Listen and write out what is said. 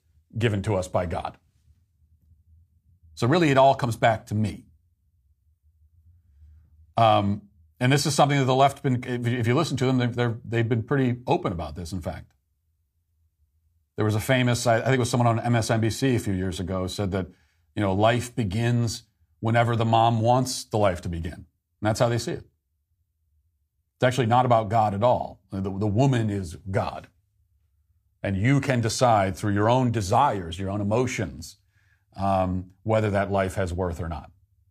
given to us by God. So really, it all comes back to me. Um, and this is something that the left been. If you listen to them, they they've been pretty open about this. In fact, there was a famous I think it was someone on MSNBC a few years ago said that you know life begins whenever the mom wants the life to begin, and that's how they see it it's actually not about god at all the, the woman is god and you can decide through your own desires your own emotions um, whether that life has worth or not